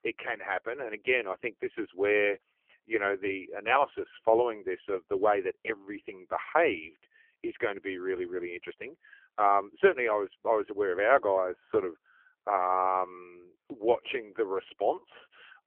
it can happen. And again, I think this is where you know the analysis following this of the way that everything behaved is going to be really really interesting. Um, certainly, I was I was aware of our guys sort of um watching the response